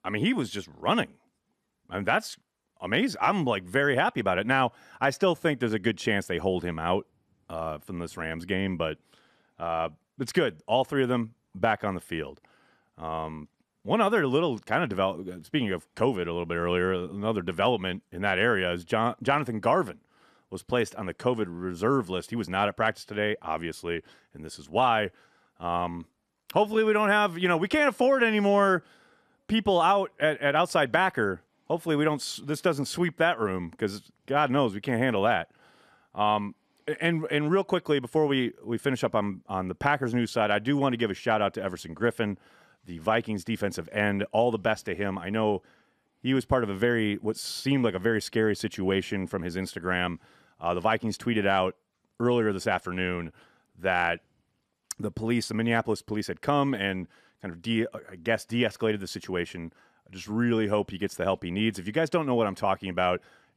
I mean, he was just running, I and mean, that's Amazing. I'm like very happy about it. Now, I still think there's a good chance they hold him out uh, from this Rams game, but uh, it's good. All three of them back on the field. Um, one other little kind of development, speaking of COVID a little bit earlier, another development in that area is John, Jonathan Garvin was placed on the COVID reserve list. He was not at practice today, obviously, and this is why. Um, hopefully, we don't have, you know, we can't afford any more people out at, at outside backer hopefully we don't, this doesn't sweep that room because god knows we can't handle that um, and, and real quickly before we, we finish up on, on the packers news side i do want to give a shout out to everson griffin the vikings defensive end all the best to him i know he was part of a very what seemed like a very scary situation from his instagram uh, the vikings tweeted out earlier this afternoon that the police the minneapolis police had come and kind of de, i guess de-escalated the situation just really hope he gets the help he needs. If you guys don't know what I'm talking about,